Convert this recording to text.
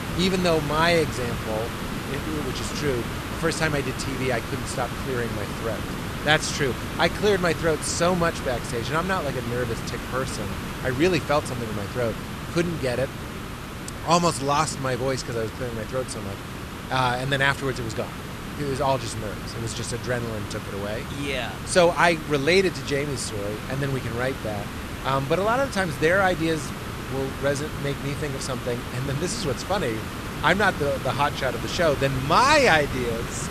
Even though my example, it, which is true, the first time I did TV, I couldn't stop clearing my throat. That's true. I cleared my throat so much backstage, and I'm not like a nervous, tick person. I really felt something in my throat, couldn't get it, almost lost my voice because I was clearing my throat so much. Uh, and then afterwards it was gone it was all just nerves it was just adrenaline took it away yeah so i related to jamie's story and then we can write that um, but a lot of the times their ideas will res- make me think of something and then this is what's funny i'm not the, the hot shot of the show then my ideas